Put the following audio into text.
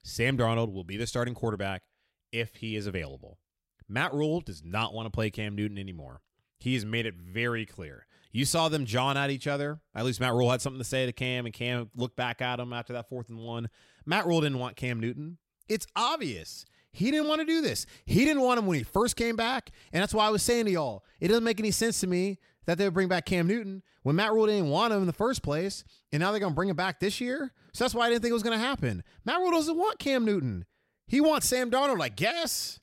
Sam Darnold will be the starting quarterback if he is available. Matt Rule does not want to play Cam Newton anymore. He's made it very clear. You saw them jawing at each other. At least Matt Rule had something to say to Cam, and Cam looked back at him after that fourth and one. Matt Rule didn't want Cam Newton. It's obvious. He didn't want to do this. He didn't want him when he first came back. And that's why I was saying to y'all, it doesn't make any sense to me that they would bring back Cam Newton when Matt Rule didn't want him in the first place. And now they're gonna bring him back this year. So that's why I didn't think it was gonna happen. Matt Rule doesn't want Cam Newton. He wants Sam Darnold, I guess.